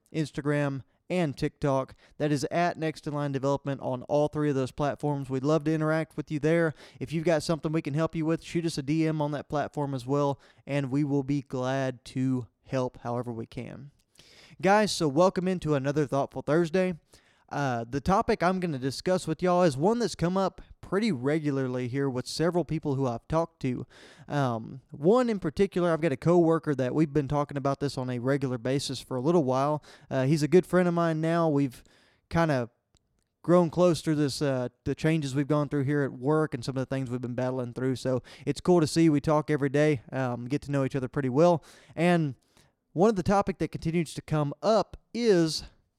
Instagram, and TikTok. That is at Next in Line Development on all three of those platforms. We'd love to interact with you there. If you've got something we can help you with, shoot us a DM on that platform as well, and we will be glad to help however we can. Guys, so welcome into another Thoughtful Thursday. Uh, the topic I'm going to discuss with y'all is one that's come up pretty regularly here with several people who I've talked to. Um, one in particular, I've got a coworker that we've been talking about this on a regular basis for a little while. Uh, he's a good friend of mine now. We've kind of grown close through this uh, the changes we've gone through here at work and some of the things we've been battling through. So it's cool to see we talk every day, um, get to know each other pretty well. And one of the topic that continues to come up is